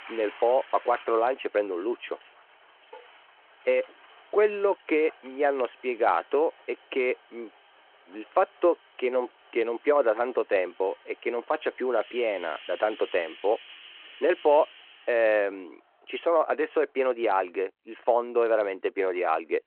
nel Po fa quattro lanci e prende un luccio. E quello che mi hanno spiegato è che mh, il fatto che non, che non piova da tanto tempo e che non faccia più una piena da tanto tempo, nel Po eh, ci sono, adesso è pieno di alghe, il fondo è veramente pieno di alghe. Mh,